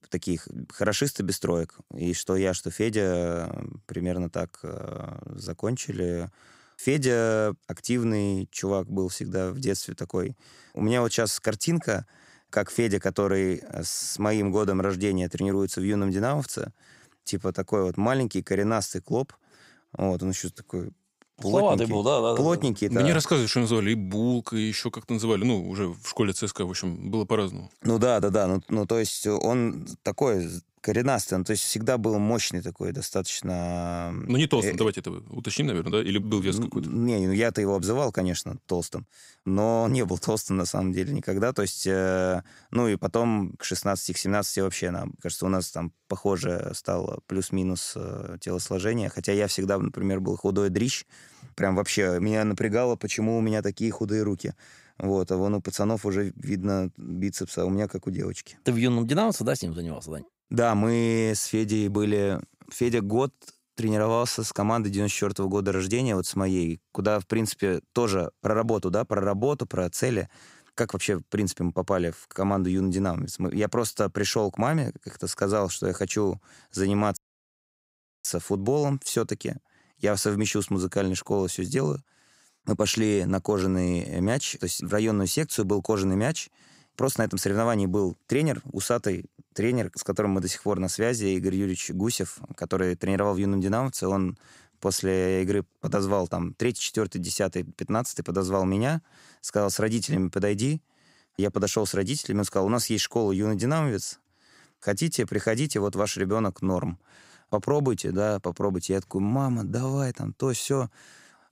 таких хорошисты без троек. И что я, что Федя примерно так э, закончили. Федя активный чувак, был всегда в детстве такой. У меня вот сейчас картинка, как Федя, который с моим годом рождения тренируется в юном Динамовце. Типа такой вот маленький коренастый клоп. Вот, он еще такой плотненький. Был, да, да, плотненький да. Мне рассказывали, что называли и Булк, и еще как-то называли. Ну, уже в школе ЦСКА, в общем, было по-разному. Ну да, да, да. Ну, ну то есть он такой... Коренастый, ну, то есть всегда был мощный такой достаточно... Ну не толстый, э... давайте это уточним, наверное, да? Или был вес ну, какой-то? Не, ну я-то его обзывал, конечно, толстым, но не был толстым на самом деле никогда. То есть, э... ну и потом к 16, к 17 вообще, нам кажется, у нас там похоже стало плюс-минус телосложение, хотя я всегда, например, был худой дрищ, прям вообще меня напрягало, почему у меня такие худые руки. Вот, а вон у пацанов уже видно бицепса, у меня как у девочки. Ты в юном денаусе, да, с ним занимался, да? Да, мы с Федей были... Федя год тренировался с командой 94-го года рождения, вот с моей, куда, в принципе, тоже про работу, да, про работу, про цели. Как вообще, в принципе, мы попали в команду Юный Динамо»? Я просто пришел к маме, как-то сказал, что я хочу заниматься футболом все-таки. Я совмещу с музыкальной школой, все сделаю. Мы пошли на кожаный мяч, то есть в районную секцию был кожаный мяч. Просто на этом соревновании был тренер, усатый тренер, с которым мы до сих пор на связи, Игорь Юрьевич Гусев, который тренировал в юном динамовце. Он после игры подозвал там 3, 4, 10, 15, подозвал меня, сказал, с родителями подойди. Я подошел с родителями, он сказал, у нас есть школа юный динамовец, хотите, приходите, вот ваш ребенок норм. Попробуйте, да, попробуйте. Я такой, мама, давай там то все.